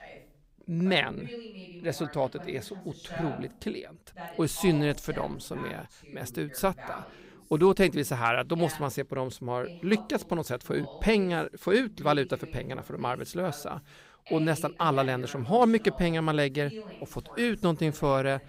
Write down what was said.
Men resultatet är så otroligt klent och i synnerhet för de som är mest utsatta. Och då tänkte vi så här att då måste man se på de som har lyckats på något sätt få ut, pengar, få ut valuta för pengarna för de arbetslösa. Och nästan alla länder som har mycket pengar man lägger och fått ut någonting för det.